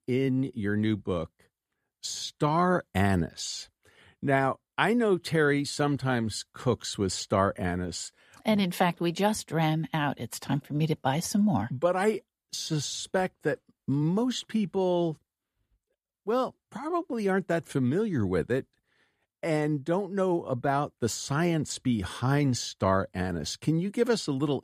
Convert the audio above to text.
in your new book Star Anise. Now, I know Terry sometimes cooks with Star Anise. And in fact, we just ran out. It's time for me to buy some more. But I suspect that most people, well, probably aren't that familiar with it. And don't know about the science behind star anise. Can you give us a little